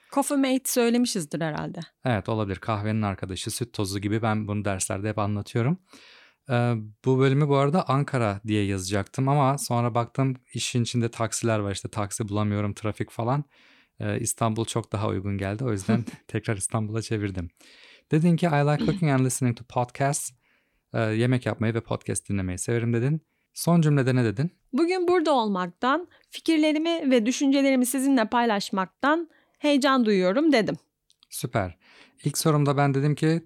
Coffee mate söylemişizdir herhalde. Evet olabilir kahvenin arkadaşı süt tozu gibi ben bunu derslerde hep anlatıyorum. Bu bölümü bu arada Ankara diye yazacaktım ama sonra baktım işin içinde taksiler var işte taksi bulamıyorum trafik falan. İstanbul çok daha uygun geldi o yüzden tekrar İstanbul'a çevirdim. Dedin ki I like cooking and listening to podcasts. Ee, yemek yapmayı ve podcast dinlemeyi severim dedin. Son cümlede ne dedin? Bugün burada olmaktan, fikirlerimi ve düşüncelerimi sizinle paylaşmaktan heyecan duyuyorum dedim. Süper. İlk sorumda ben dedim ki